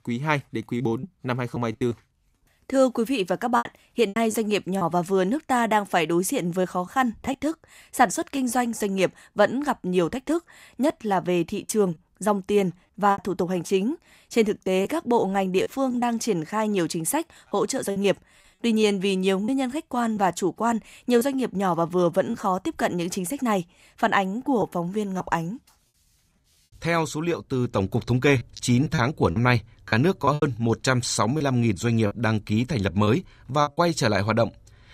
quý 2 đến quý 4 năm 2024 thưa quý vị và các bạn hiện nay doanh nghiệp nhỏ và vừa nước ta đang phải đối diện với khó khăn thách thức sản xuất kinh doanh doanh nghiệp vẫn gặp nhiều thách thức nhất là về thị trường dòng tiền và thủ tục hành chính trên thực tế các bộ ngành địa phương đang triển khai nhiều chính sách hỗ trợ doanh nghiệp tuy nhiên vì nhiều nguyên nhân khách quan và chủ quan nhiều doanh nghiệp nhỏ và vừa vẫn khó tiếp cận những chính sách này phản ánh của phóng viên ngọc ánh theo số liệu từ Tổng cục Thống kê, 9 tháng của năm nay, cả nước có hơn 165.000 doanh nghiệp đăng ký thành lập mới và quay trở lại hoạt động.